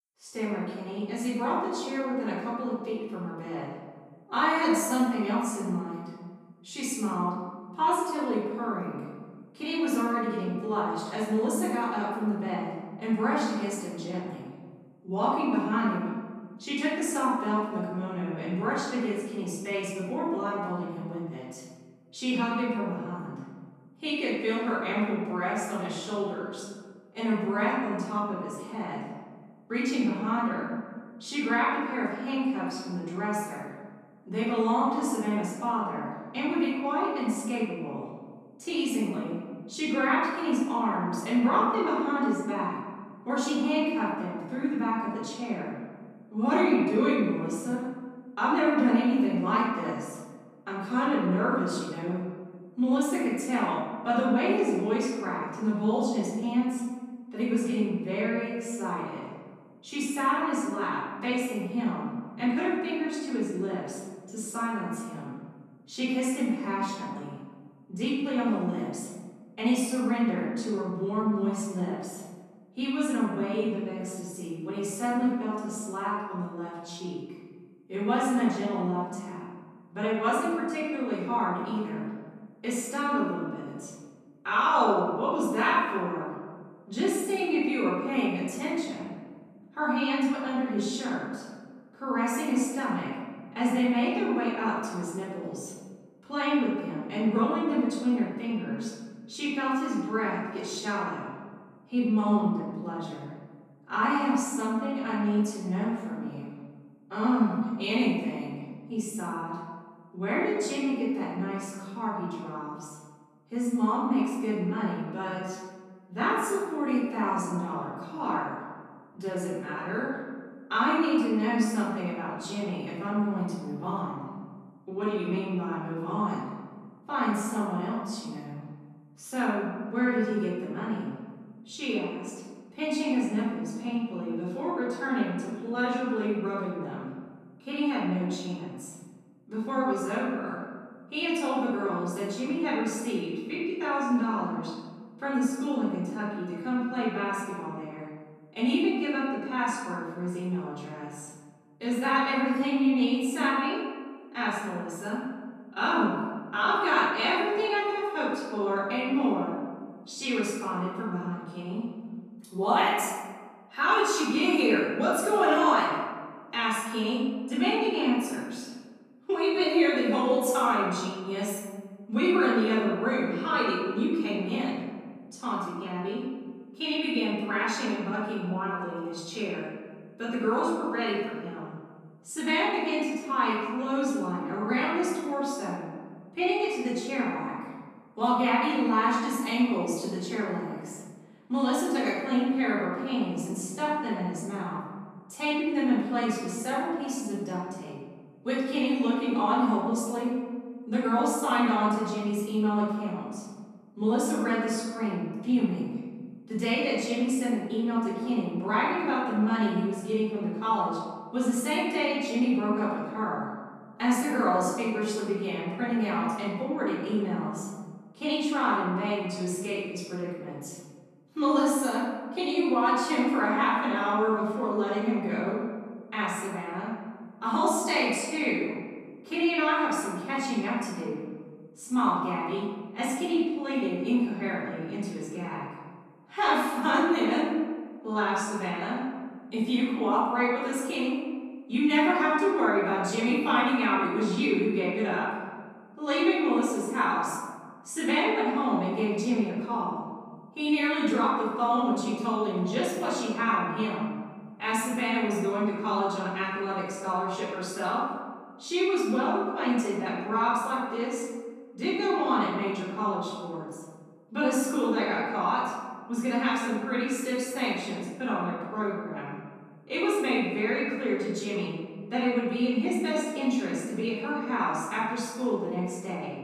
stammered Kenny as he brought the chair within a couple of feet from her bed. I had something else in mind, she smiled, positively purring. Kenny was already getting flushed as Melissa got up from the bed and brushed against him gently. Walking behind him, she took the soft belt from the kimono and brushed against Kenny's face before blindfolding him with it. She hugged him from behind. He could feel her ample breast on his shoulders and her breath on top of his head. Reaching behind her, she grabbed a pair of handcuffs from the dresser. They belonged to Savannah's father and would be quite inescapable. Teasingly, she grabbed Kenny's arms and brought them behind his back where she handcuffed them through the back of the chair. What are you doing, Melissa? I've never done anything like this. I'm kind of nervous, you know. Melissa could tell by the way his voice cracked and the bulge in his pants that he was getting very excited. She sat on his lap facing him and put her fingers to his lips to silence him she kissed him passionately deeply on the lips and he surrendered to her warm moist lips he was in a wave of ecstasy when he suddenly felt a slap on the left cheek it wasn't a gentle love tap but it wasn't particularly hard either it stung a little bit ow oh, what was that for just seeing if you were paying attention her hands went under his shirt caressing his stomach as they made their way up to his nipples, playing with them and rolling them between her fingers, she felt his breath get shallow. He moaned in pleasure. I have something I need to know from you. Um, anything, he sighed. Where did Jimmy get that nice car he drives? His mom makes good money, but that's a $40,000 car. Does it matter? I need to know something about Jimmy if I'm going to move on. What do you mean by move on? Find someone else, you know. So, where did he get the money? She asked, pinching his nipples painfully before returning to pleasurably rubbing them. Kenny had no chance. Before it was over, he had told the girls that Jimmy had received $50,000 from the school in Kentucky to come play basketball there. And even give up the password for his email address. Is that everything you need, Savvy? asked Melissa. Oh, I've got everything I could have hoped for and more, she responded from behind Kenny. What? How did she get here? What's going on? asked Kenny, demanding answers. We've been here the whole time, genius. We were in the other room hiding when you came in, taunted Gabby. Kenny began thrashing and bucking wildly in his chair, but the girls were ready for him. Savannah began to tie a clothesline around his torso, pinning it to the chair back, while Gabby lashed his ankles to the chair legs. Melissa took a clean pair of her panties and stuffed them in his mouth, taping them in place with several pieces of duct tape. With Kenny looking on helplessly, the girls signed on to Jimmy's email account. Melissa read the scream, fuming. The day that Jimmy sent an email to Kenny bragging about the money he was getting from the college was the same day Jimmy broke up with her. As the girls feverishly began printing out and forwarding emails, Kenny tried in vain to escape his predicament. Melissa, can you watch him for a half an hour before letting him go? asked Savannah. I'll stay, too. Kenny and I have some catching up to do, smiled Gabby, as Kenny pleaded incoherently into his gag have fun then laughed savannah if you cooperate with us kenny you never have to worry about jimmy finding out it was you who gave it up leaving melissa's house savannah went home and gave jimmy a call. he nearly dropped the phone when she told him just what she had on him as savannah was going to college on athletic scholarship herself she was well acquainted that bribes like this did go on at major college sports but a school that got caught was gonna have some pretty stiff sanctions put on their program. It was made very clear to Jimmy that it would be in his best interest to be at her house after school the next day.